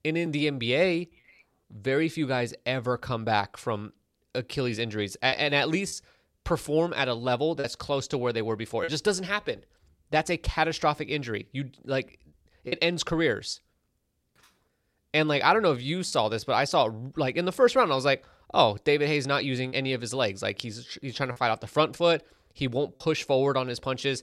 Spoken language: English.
and in the nba very few guys ever come back from achilles injuries and at least perform at a level that's close to where they were before it just doesn't happen that's a catastrophic injury you like it ends careers and like i don't know if you saw this but i saw it like in the first round i was like oh david haye's not using any of his legs like he's he's trying to fight off the front foot he won't push forward on his punches.